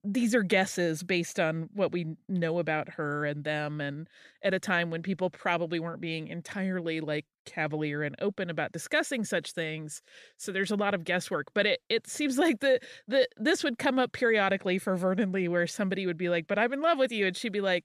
these are guesses based on what we know about her and them and at a time when people probably weren't being entirely like cavalier and open about discussing such things. So there's a lot of guesswork. But it it seems like the the this would come up periodically for Vernon Lee where somebody would be like, But I'm in love with you and she'd be